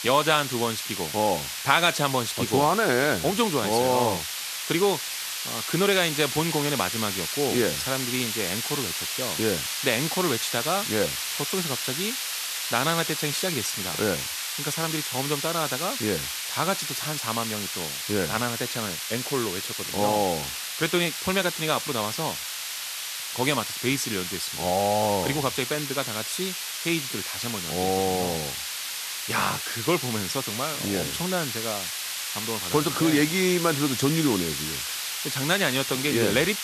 여자 한두번 시키고 어. 다 같이 한번 시키고 어, 좋아하네. 엄청 좋아했어요 어. 그리고 그 노래가 이제 본 공연의 마지막이었고 예. 사람들이 이제 앵콜을 외쳤죠 예. 근데 앵콜을 외치다가 예. 저쪽에서 갑자기 나나나 대창이 시작이 됐습니다. 예. 그러니까 사람들이 점점 따라하다가 예. 다 같이 또한 4만 명이 또 예. 나나나 대창을 앵콜로 외쳤거든요. 오. 그랬더니 폴메카트니가 앞으로 나와서 거기에 맞춰서 베이스를 연주했습니다. 오. 그리고 갑자기 밴드가 다 같이 헤이주들을 다시 한번 연주했거든요. 오. 야 그걸 보면서 정말 예. 엄청난 제가 감동을 받았습니다. 벌써 그 얘기만 들어도 전율이 오네요, 지금. 장난이 아니었던 게 예. 이제 Let It